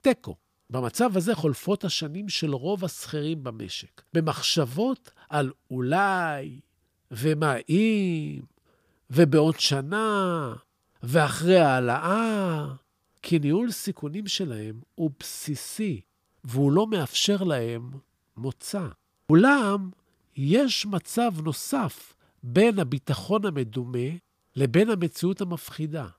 תיקו. במצב הזה חולפות השנים של רוב הסחרים במשק. במחשבות... על אולי, ומה אם, ובעוד שנה, ואחרי ההעלאה, כי ניהול סיכונים שלהם הוא בסיסי, והוא לא מאפשר להם מוצא. אולם, יש מצב נוסף בין הביטחון המדומה לבין המציאות המפחידה,